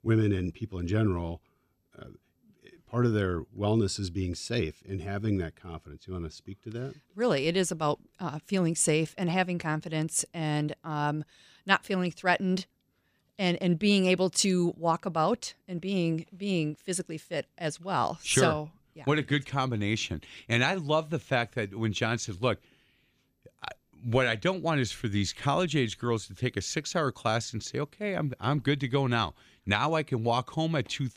women and people in general. Uh, part of their wellness is being safe and having that confidence. You want to speak to that? Really, it is about uh, feeling safe and having confidence, and um, not feeling threatened, and and being able to walk about and being being physically fit as well. Sure. So, yeah. What a good combination. And I love the fact that when John said, look, I, what I don't want is for these college age girls to take a 6-hour class and say, "Okay, I'm I'm good to go now. Now I can walk home at